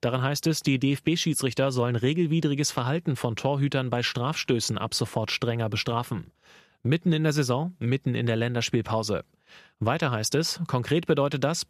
Daran heißt es, die DFB-Schiedsrichter sollen regelwidriges Verhalten von Torhütern bei Strafstößen ab sofort strenger bestrafen. Mitten in der Saison, mitten in der Länderspielpause. Weiter heißt es Konkret bedeutet das,